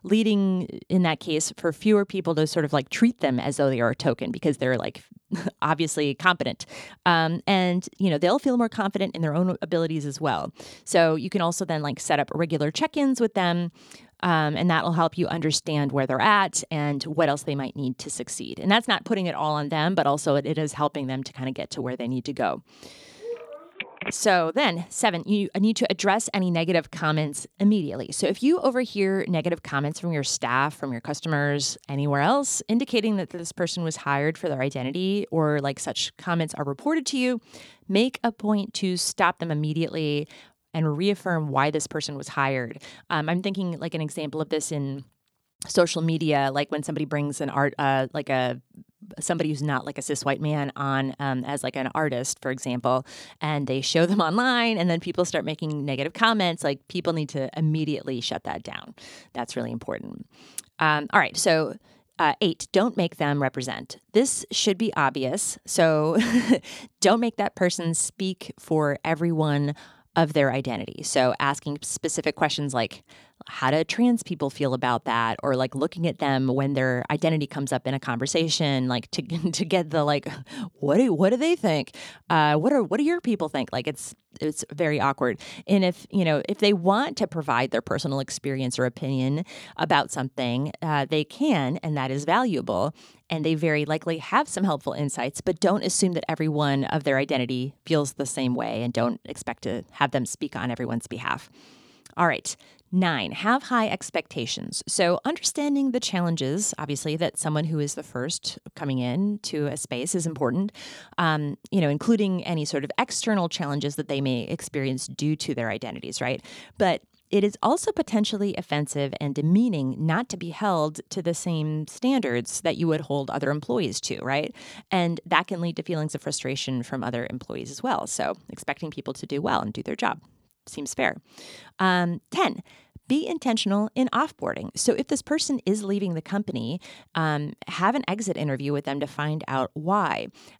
leading in that case for fewer people to sort of like treat them as though they are a token because they're like obviously competent. Um, And, you know, they'll feel more confident in their own abilities as well. So, you can also then like set up regular check ins with them. Um, and that will help you understand where they're at and what else they might need to succeed. And that's not putting it all on them, but also it, it is helping them to kind of get to where they need to go. So, then, seven, you need to address any negative comments immediately. So, if you overhear negative comments from your staff, from your customers, anywhere else, indicating that this person was hired for their identity or like such comments are reported to you, make a point to stop them immediately. And reaffirm why this person was hired. Um, I'm thinking like an example of this in social media, like when somebody brings an art, uh, like a somebody who's not like a cis white man on um, as like an artist, for example, and they show them online, and then people start making negative comments. Like people need to immediately shut that down. That's really important. Um, all right. So uh, eight, don't make them represent. This should be obvious. So don't make that person speak for everyone. Of their identity, so asking specific questions like, "How do trans people feel about that?" or like looking at them when their identity comes up in a conversation, like to to get the like, "What do what do they think? Uh, what are what do your people think?" Like it's it's very awkward, and if you know if they want to provide their personal experience or opinion about something, uh, they can, and that is valuable and they very likely have some helpful insights but don't assume that everyone of their identity feels the same way and don't expect to have them speak on everyone's behalf all right nine have high expectations so understanding the challenges obviously that someone who is the first coming in to a space is important um, you know including any sort of external challenges that they may experience due to their identities right but it is also potentially offensive and demeaning not to be held to the same standards that you would hold other employees to, right? And that can lead to feelings of frustration from other employees as well. So, expecting people to do well and do their job seems fair. Um, 10. Be intentional in offboarding. So, if this person is leaving the company, um, have an exit interview with them to find out why.